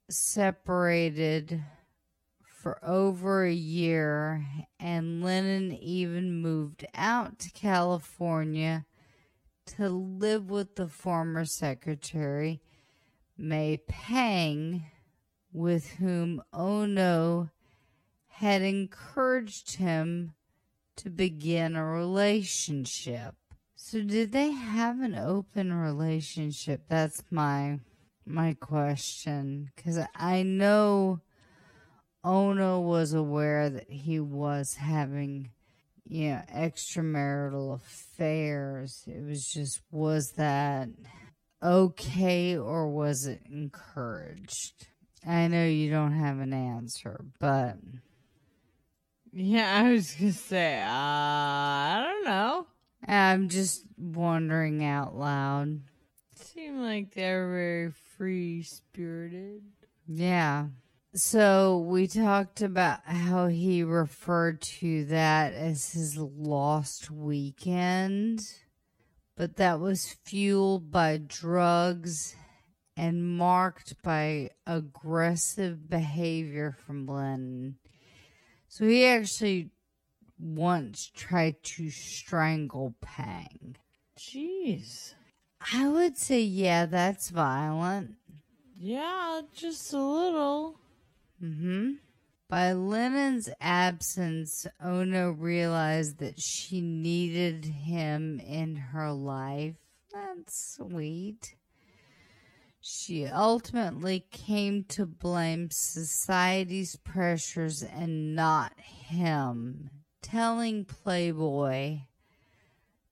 separated for over a year and Lennon even moved out to California to live with the former secretary May Peng with whom Ono had encouraged him to begin a relationship. So did they have an open relationship? That's my my question because I know Ono was aware that he was having you know extramarital affairs. It was just was that okay or was it encouraged? I know you don't have an answer, but yeah I was gonna say uh, I don't know. I'm just wondering out loud. It seemed like they were very free spirited yeah so we talked about how he referred to that as his lost weekend but that was fueled by drugs and marked by aggressive behavior from lennon so he actually once tried to strangle pang. jeez i would say yeah that's violent yeah just a little mm-hmm by lennon's absence ono realized that she needed him in her life that's sweet she ultimately came to blame society's pressures and not him telling playboy.